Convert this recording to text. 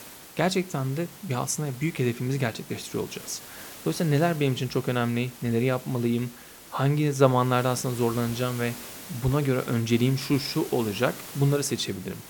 Gerçekten de aslında büyük hedefimizi gerçekleştiriyor olacağız. Dolayısıyla neler benim için çok önemli, neleri yapmalıyım, hangi zamanlarda aslında zorlanacağım ve buna göre önceliğim şu şu olacak bunları seçebilirim.